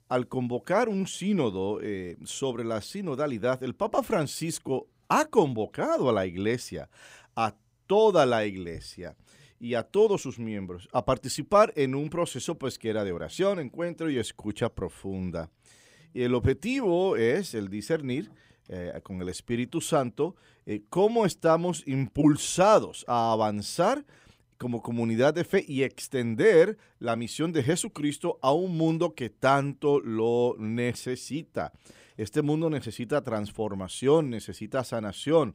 Al convocar un sínodo eh, sobre la sinodalidad, el Papa Francisco ha convocado a la iglesia, a toda la iglesia y a todos sus miembros a participar en un proceso pues, que era de oración, encuentro y escucha profunda. Y el objetivo es el discernir. Eh, con el Espíritu Santo, eh, cómo estamos impulsados a avanzar como comunidad de fe y extender la misión de Jesucristo a un mundo que tanto lo necesita. Este mundo necesita transformación, necesita sanación